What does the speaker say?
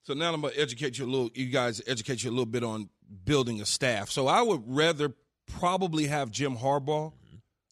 so now I'm gonna educate you a little. You guys educate you a little bit on building a staff. So I would rather probably have Jim Harbaugh,